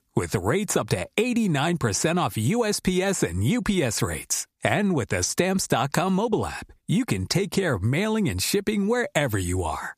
with rates up to 89% off USPS and UPS rates. And with the Stamps.com mobile app, you can take care of mailing and shipping wherever you are.